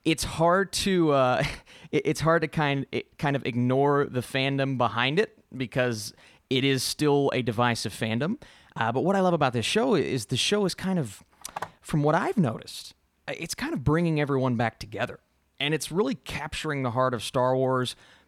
it's hard to uh, it's hard to kind kind of ignore the fandom behind it because it is still a divisive fandom. Uh, but what I love about this show is the show is kind of, from what I've noticed, it's kind of bringing everyone back together, and it's really capturing the heart of Star Wars.